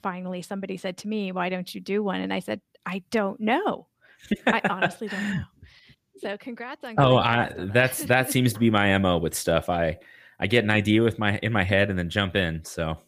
finally somebody said to me why don't you do one and I said I don't know I honestly don't know so congrats on oh I, I on that. that's that seems to be my MO with stuff I I get an idea with my in my head and then jump in. So